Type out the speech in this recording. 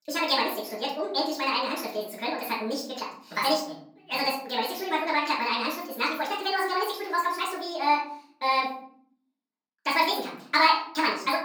Ich habe Germanistik studiert, um endlich meine eigene Handschrift lesen zu können. Und es hat nicht geklappt. Was? Wenn ich. Nee. Also ja. das Germanistikstudium hat wunderbar geklappt. Meine eigene Handschrift ist nach wie vor. Ich dachte, wenn du aus dem Germanistikstudium rauskommst, schreibst du wie, äh, äh, dass man es lesen kann. Aber kann man nicht. Also